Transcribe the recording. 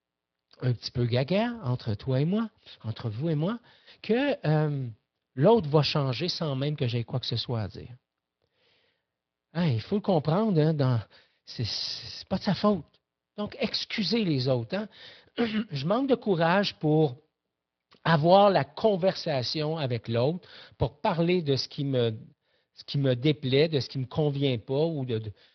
un petit peu gaga entre toi et moi, entre vous et moi, que. Euh, L'autre va changer sans même que j'aie quoi que ce soit à dire. Hein, il faut le comprendre, hein, ce n'est pas de sa faute. Donc, excusez les autres. Hein. Je manque de courage pour avoir la conversation avec l'autre, pour parler de ce qui me, me déplaît, de ce qui ne me convient pas, ou de, de,